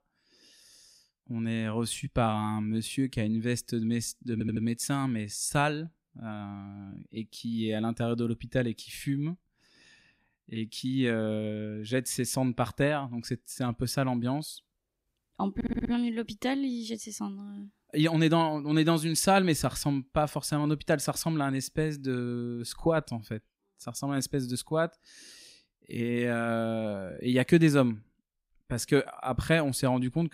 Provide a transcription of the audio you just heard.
On est reçu par un monsieur qui a une veste de, mé- de médecin mais sale euh, et qui est à l'intérieur de l'hôpital et qui fume. Et qui euh, jette ses cendres par terre, donc c'est, c'est un peu ça l'ambiance. En plein milieu de l'hôpital, il jette ses cendres. Et on est dans on est dans une salle, mais ça ressemble pas forcément à un hôpital. Ça ressemble à un espèce de squat en fait. Ça ressemble à une espèce de squat. Et il euh, et y a que des hommes parce que après on s'est rendu compte